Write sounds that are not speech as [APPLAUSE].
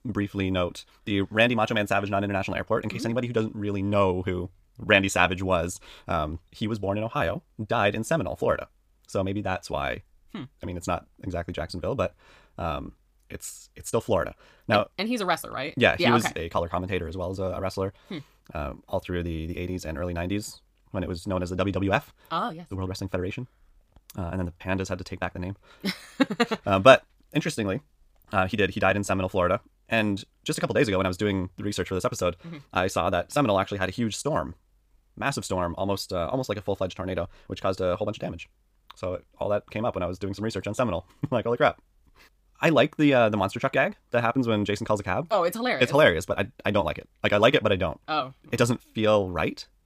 briefly note the Randy Macho Man Savage Non-International Airport in case mm-hmm. anybody who doesn't really know who Randy Savage was. Um, he was born in Ohio, died in Seminole, Florida. So maybe that's why. Hmm. I mean, it's not exactly Jacksonville, but um, it's it's still Florida. Now, and, and he's a wrestler, right? Yeah, he yeah, was okay. a color commentator as well as a, a wrestler. Hmm. Um, all through the the eighties and early nineties, when it was known as the WWF. Oh yes, the World Wrestling Federation. Uh, and then the pandas had to take back the name [LAUGHS] uh, but interestingly uh, he did he died in seminole florida and just a couple days ago when i was doing the research for this episode mm-hmm. i saw that seminole actually had a huge storm massive storm almost uh, almost like a full-fledged tornado which caused a whole bunch of damage so all that came up when i was doing some research on seminole [LAUGHS] like holy crap I like the uh, the monster truck gag that happens when Jason calls a cab. Oh, it's hilarious! It's hilarious, but I I don't like it. Like I like it, but I don't. Oh, it doesn't feel right